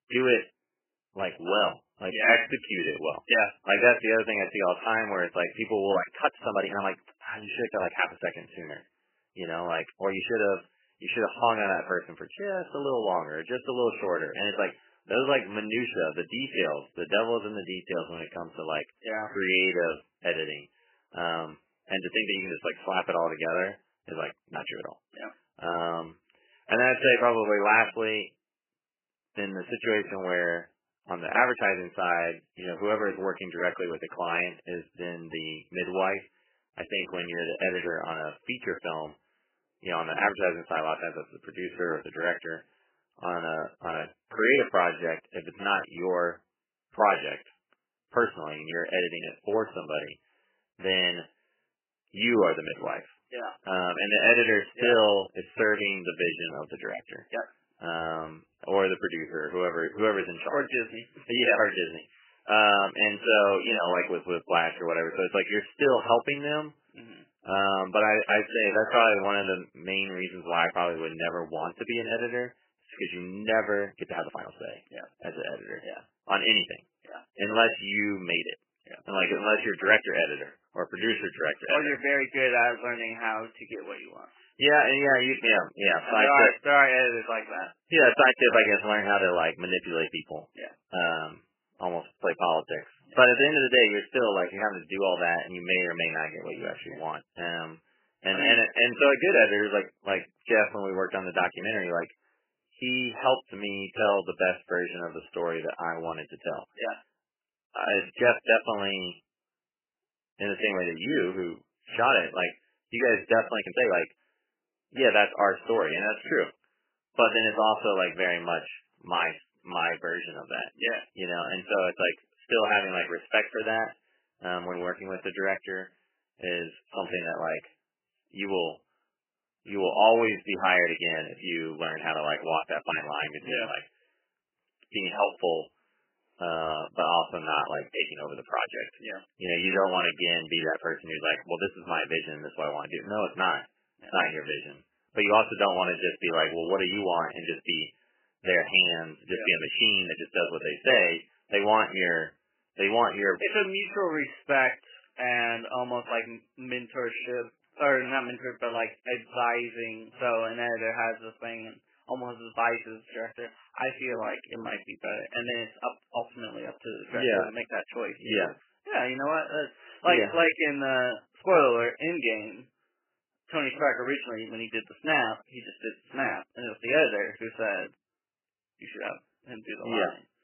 do it like well, like yeah. execute it well. Yeah. Like that's the other thing I see all the time where it's like people will like cut to somebody, and I'm like, oh, you should have cut like half a second sooner, you know, like or you should have you should have hung on that person for just a little longer, or just a little shorter, and it's like. Those like minutia, the details. The devil is in the details when it comes to like creative editing, Um, and to think that you can just like slap it all together is like not true at all. Yeah. Um, And then I'd say probably lastly, in the situation where on the advertising side, you know, whoever is working directly with the client is then the midwife. I think when you're the editor on a feature film, you know, on the advertising side, a lot of times that's the producer or the director on a on a creative project, if it's not your project personally and you're editing it for somebody, then you are the midwife. Yeah. Um, and the editor still yeah. is serving the vision of the director. yep, um, or the producer, whoever whoever's in charge or Disney. yeah, or Disney. Um, and so you know, like with with Blast or whatever, so it's like you're still helping them. Mm-hmm. Um, but I, I say that's probably one of the main reasons why I probably would never want to be an editor it's because you never get to have the final say yeah. as an editor yeah. on anything yeah. unless you made it yeah. and like unless you're a director editor or a producer director editor or you're very good at learning how to get what you want yeah and yeah you yeah yeah and side there tip are, there are editors like that yeah side tip i guess learn how to like manipulate people yeah um almost play politics yeah. but at the end of the day you're still like you're having to do all that and you may or may not get what you actually yeah. want um and I mean, and and so a good editor is like like Jeff when we worked on the documentary like he helped me tell the best version of the story that I wanted to tell yeah uh, Jeff definitely in the same way that you who shot it like you guys definitely can say like yeah that's our story and that's true but then it's also like very much my my version of that yeah you know and so it's like still having like respect for that um, when working with the director is something that like you will you will always be hired again if you learn how to like walk that fine line between yeah. like being helpful uh but also not like taking over the project. Yeah. You know, you don't want to again be that person who's like, "Well, this is my vision, this is what I want to do." No, it's not. Yeah. It's not your vision. But you also don't want to just be like, "Well, what do you want?" and just be their hands, just yeah. be a machine that just does what they say. They want your they want your It's a mutual respect and almost like m- mentorship or not mentor but like advising so an editor has this thing and almost advises director i feel like it might be better and then it's up ultimately up to the director yeah. to make that choice be yeah. Like, yeah you know what uh, like yeah. like in uh, spoiler in game tony stark originally when he did the snap he just did the snap and it was the editor who said you should have him do the yeah. line